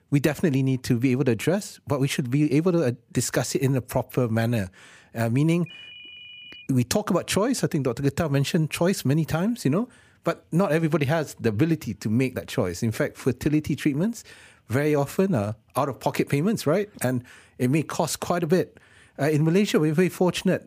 we definitely need to be able to address, but we should be able to uh, discuss it in a proper manner. Uh, meaning, we talk about choice. I think Dr. Gita mentioned choice many times, you know, but not everybody has the ability to make that choice. In fact, fertility treatments very often are out-of-pocket payments, right? And it may cost quite a bit. Uh, in Malaysia, we're very